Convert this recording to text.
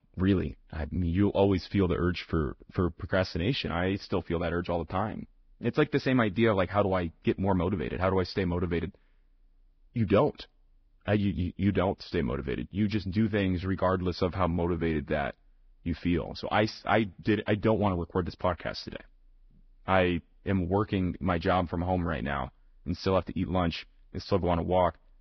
really. I mean, you always feel the urge for, for procrastination. I still feel that urge all the time. It's like the same idea of like, how do I get more motivated? How do I stay motivated? You don't. I, you you don't stay motivated. You just do things regardless of how motivated that you feel so I, I did i don't want to record this podcast today i am working my job from home right now and still have to eat lunch and still go on a walk